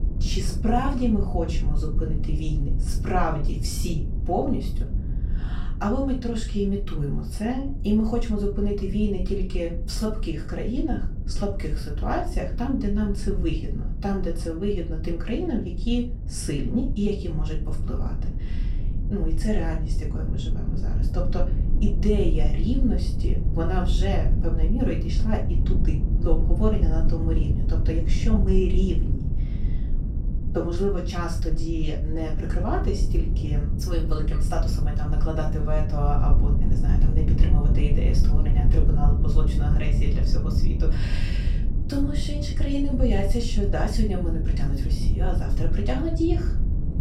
чи справді ми хочемо зупинити війни справді всі повністю. Або ми трошки імітуємо це. І ми хочемо зупинити війни тільки в слабких країнах, в слабких ситуаціях, там, де нам це вигідно, там, де це вигідно тим країнам, які сильні і які можуть повпливати. Ну і це реальність, якою ми живемо зараз. Тобто ідея рівності, вона вже певною мірою дійшла і туди, до обговорення на тому рівні. Тобто, якщо ми рівні. То можливо час тоді не прикриватись тільки своїм великим статусом і там накладати вето або я не знаю там не підтримувати ідею створення трибуналу по злочної агресії для всього світу. Тому що інші країни бояться, що да, сьогодні вони притягнуть Росію, а завтра притягнуть їх.